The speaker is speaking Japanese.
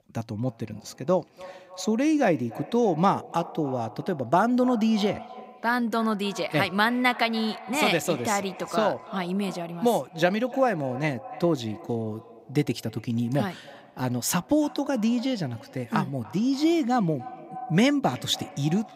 だと思ってるんですけど、それ以外でいくとまああとは例えばバンドの DJ、バンドの DJ はい真ん中にねいたりとかはいイメージあります。もうジャミロクワイもね当時こう出てきた時にもう。はいあのサポートが DJ じゃなくて、うん、あもう DJ がもうメンバーとしているっ